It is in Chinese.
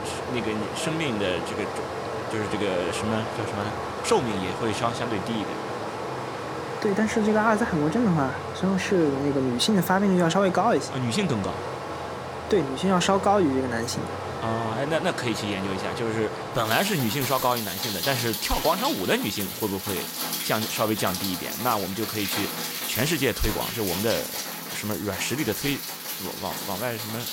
那个生命的这个就是这个什么叫什么呢？寿命也会稍相对低一点。对，但是这个阿尔兹海默症的话，好像是那个女性的发病率要稍微高一些、呃、女性更高。对，女性要稍高于这个男性的。哦，哎，那那可以去研究一下，就是本来是女性稍高于男性的，但是跳广场舞的女性会不会？像稍微降低一点，那我们就可以去全世界推广，这是我们的什么软实力的推往往往外什